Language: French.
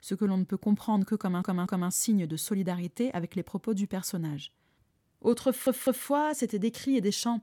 ce que l'on ne peut comprendre que comme un signe de solidarité avec les propos du personnage. Autrefois, c'était des cris et des